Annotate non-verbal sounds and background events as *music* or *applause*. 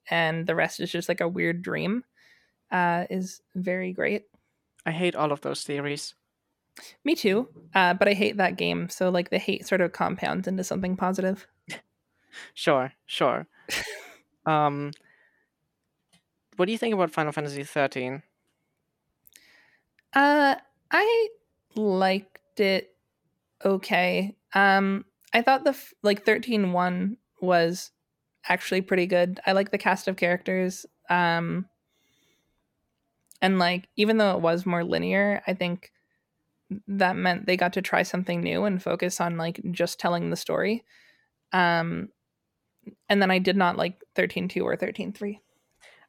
and the rest is just like a weird dream uh is very great i hate all of those theories me too uh but i hate that game so like the hate sort of compounds into something positive *laughs* Sure, sure. *laughs* um, what do you think about Final Fantasy 13? Uh I liked it okay. Um I thought the f- like 13 1 was actually pretty good. I like the cast of characters. Um And like even though it was more linear, I think that meant they got to try something new and focus on like just telling the story. Um and then i did not like 132 or